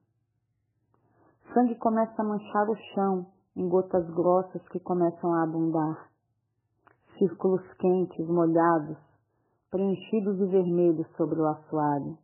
Sangue começa a manchar o chão em gotas grossas que começam a abundar. Círculos quentes, molhados, preenchidos e vermelhos sobre o assoalho.